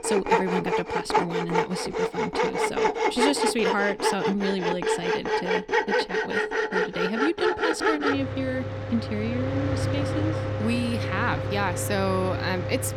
so everyone got to plaster one and that was super fun too so she's just a sweetheart so i'm really really excited to to chat with her today have you done plaster in any of your interior spaces we have yeah so um, it's